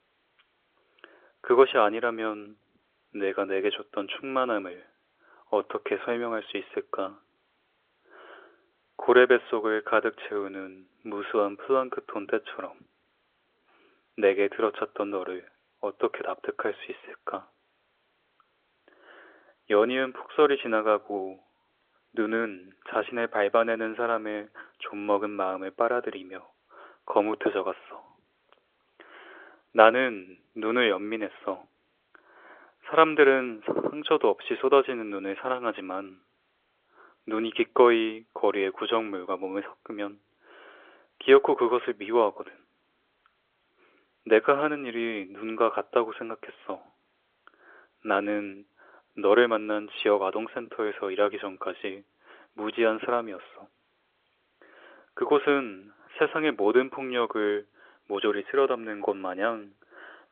그것이 아니라면 내가 내게 줬던 충만함을 어떻게 설명할 수 있을까? 고래 뱃속을 가득 채우는 무수한 플랑크톤 때처럼 내게 들어찼던 너를 어떻게 납득할 수 있을까? 연이은 폭설이 지나가고 눈은 자신을 밟아내는 사람의 존먹은 마음을 빨아들이며 거뭇해져갔어 나는 눈을 연민했어 사람들은 상처도 없이 쏟아지는 눈을 사랑하지만 눈이 기꺼이 거리의 구정물과 몸을 섞으면 기엽코 그것을 미워하거든 내가 하는 일이 눈과 같다고 생각했어 나는 너를 만난 지역 아동센터에서 일하기 전까지 무지한 사람이었어 그곳은 세상의 모든 폭력을 모조리 쓸어 담는 곳 마냥